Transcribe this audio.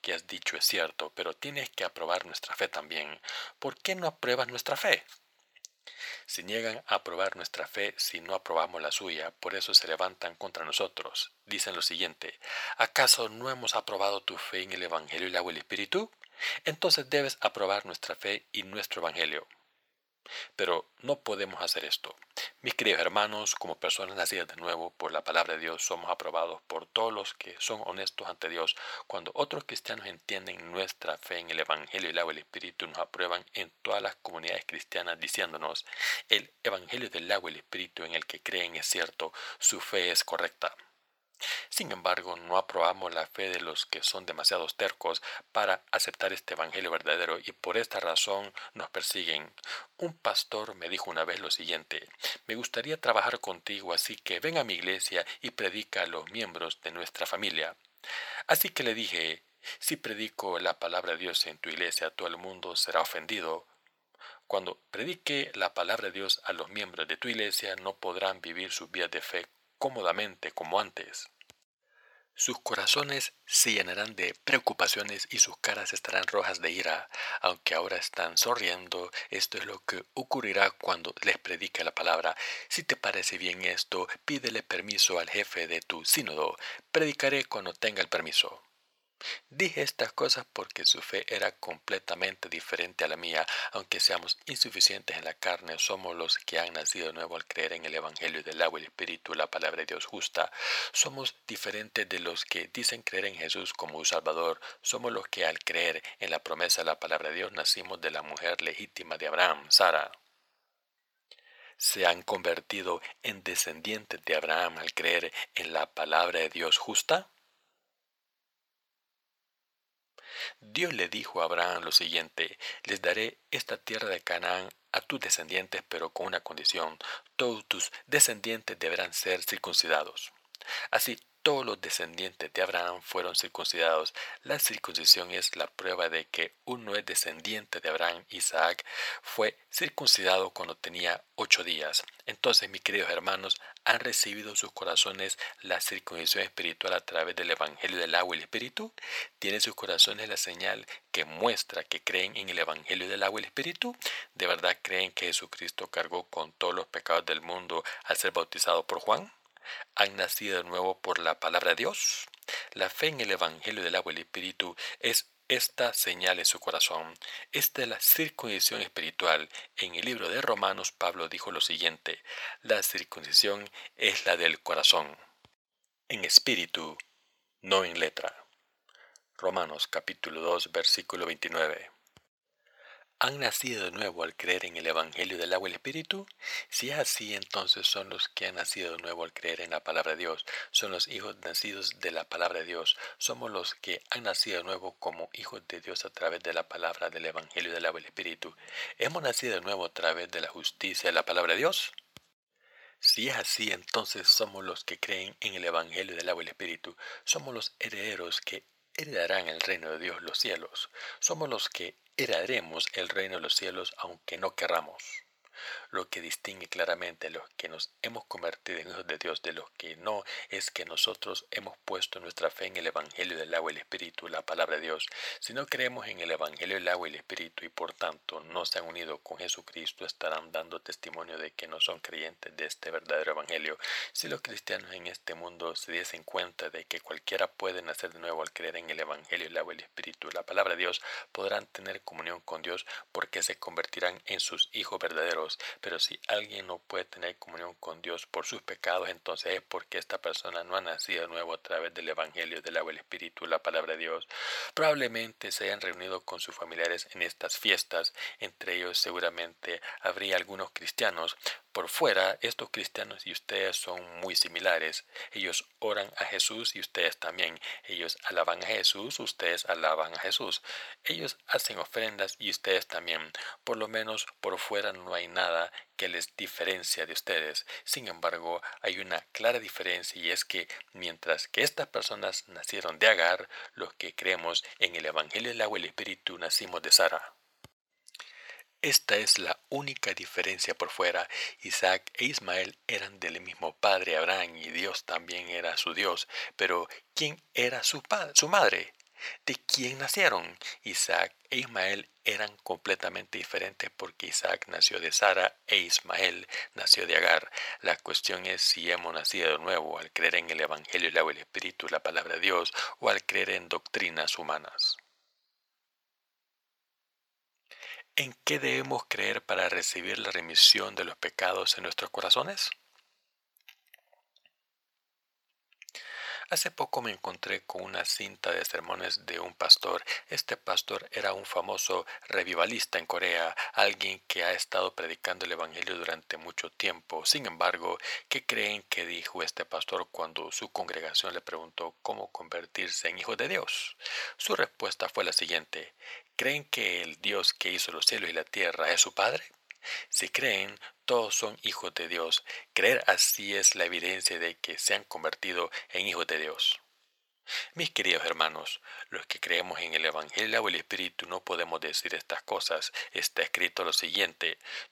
que has dicho es cierto, pero tienes que aprobar nuestra fe también. ¿Por qué no apruebas nuestra fe? Se niegan a aprobar nuestra fe si no aprobamos la suya, por eso se levantan contra nosotros. Dicen lo siguiente, ¿acaso no hemos aprobado tu fe en el Evangelio y el agua el Espíritu? Entonces debes aprobar nuestra fe y nuestro Evangelio pero no podemos hacer esto mis queridos hermanos como personas nacidas de nuevo por la palabra de dios somos aprobados por todos los que son honestos ante dios cuando otros cristianos entienden nuestra fe en el evangelio del agua del espíritu nos aprueban en todas las comunidades cristianas diciéndonos el evangelio del agua del espíritu en el que creen es cierto su fe es correcta sin embargo, no aprobamos la fe de los que son demasiados tercos para aceptar este Evangelio verdadero y por esta razón nos persiguen. Un pastor me dijo una vez lo siguiente, me gustaría trabajar contigo así que ven a mi iglesia y predica a los miembros de nuestra familia. Así que le dije, si predico la palabra de Dios en tu iglesia, todo el mundo será ofendido. Cuando predique la palabra de Dios a los miembros de tu iglesia, no podrán vivir su vía de fe cómodamente como antes. Sus corazones se llenarán de preocupaciones y sus caras estarán rojas de ira. Aunque ahora están sonriendo, esto es lo que ocurrirá cuando les predique la palabra. Si te parece bien esto, pídele permiso al jefe de tu sínodo. Predicaré cuando tenga el permiso. Dije estas cosas porque su fe era completamente diferente a la mía, aunque seamos insuficientes en la carne, somos los que han nacido de nuevo al creer en el Evangelio del agua y el Espíritu, la palabra de Dios justa, somos diferentes de los que dicen creer en Jesús como un Salvador, somos los que al creer en la promesa de la palabra de Dios nacimos de la mujer legítima de Abraham, Sara. ¿Se han convertido en descendientes de Abraham al creer en la palabra de Dios justa? Dios le dijo a Abraham lo siguiente, les daré esta tierra de Canaán a tus descendientes pero con una condición, todos tus descendientes deberán ser circuncidados. Así, todos los descendientes de Abraham fueron circuncidados. La circuncisión es la prueba de que uno es descendiente de Abraham, Isaac, fue circuncidado cuando tenía ocho días. Entonces, mis queridos hermanos, ¿han recibido en sus corazones la circuncisión espiritual a través del evangelio del agua y el espíritu? ¿Tienen en sus corazones la señal que muestra que creen en el Evangelio del agua y el espíritu? ¿De verdad creen que Jesucristo cargó con todos los pecados del mundo al ser bautizado por Juan? han nacido de nuevo por la palabra de Dios. La fe en el evangelio del agua y el espíritu es esta señal en su corazón. Esta es la circuncisión espiritual. En el libro de Romanos Pablo dijo lo siguiente: "La circuncisión es la del corazón, en espíritu, no en letra." Romanos capítulo 2, versículo 29. Han nacido de nuevo al creer en el Evangelio del agua y el Espíritu. Si es así, entonces son los que han nacido de nuevo al creer en la Palabra de Dios. Son los hijos nacidos de la Palabra de Dios. Somos los que han nacido de nuevo como hijos de Dios a través de la Palabra del Evangelio del agua y el Espíritu. ¿Hemos nacido de nuevo a través de la justicia de la Palabra de Dios? Si es así, entonces somos los que creen en el Evangelio del agua y el Espíritu. Somos los herederos que heredarán el reino de Dios, los cielos. Somos los que el reino de los cielos, aunque no querramos. Lo que distingue claramente a los que nos hemos convertido en hijos de Dios de los que no es que nosotros hemos puesto nuestra fe en el Evangelio del Agua y el Espíritu, la palabra de Dios. Si no creemos en el Evangelio del Agua y el Espíritu y por tanto no se han unido con Jesucristo, estarán dando testimonio de que no son creyentes de este verdadero Evangelio. Si los cristianos en este mundo se diesen cuenta de que cualquiera puede nacer de nuevo al creer en el Evangelio del Agua y el Espíritu, la palabra de Dios, podrán tener comunión con Dios porque se convertirán en sus hijos verdaderos. Pero si alguien no puede tener comunión con Dios por sus pecados, entonces es porque esta persona no ha nacido de nuevo a través del Evangelio, del Agua, del Espíritu, la palabra de Dios. Probablemente se hayan reunido con sus familiares en estas fiestas. Entre ellos seguramente habría algunos cristianos. Por fuera estos cristianos y ustedes son muy similares. Ellos oran a Jesús y ustedes también. Ellos alaban a Jesús, ustedes alaban a Jesús. Ellos hacen ofrendas y ustedes también. Por lo menos por fuera no hay nada que les diferencia de ustedes. Sin embargo hay una clara diferencia y es que mientras que estas personas nacieron de Agar, los que creemos en el Evangelio del Agua y el Espíritu nacimos de Sara. Esta es la única diferencia por fuera. Isaac e Ismael eran del mismo padre Abraham y Dios también era su Dios. Pero ¿quién era su, pa- su madre? ¿De quién nacieron? Isaac e Ismael eran completamente diferentes porque Isaac nació de Sara e Ismael nació de Agar. La cuestión es si hemos nacido de nuevo al creer en el Evangelio, el agua, el Espíritu, la palabra de Dios o al creer en doctrinas humanas. ¿En qué debemos creer para recibir la remisión de los pecados en nuestros corazones? Hace poco me encontré con una cinta de sermones de un pastor. Este pastor era un famoso revivalista en Corea, alguien que ha estado predicando el Evangelio durante mucho tiempo. Sin embargo, ¿qué creen que dijo este pastor cuando su congregación le preguntó cómo convertirse en hijo de Dios? Su respuesta fue la siguiente. ¿Creen que el Dios que hizo los cielos y la tierra es su Padre? Si creen, todos son hijos de Dios. Creer así es la evidencia de que se han convertido en hijos de Dios. Mis queridos hermanos, los que creemos en el Evangelio o el Espíritu no podemos decir estas cosas. Está escrito lo siguiente.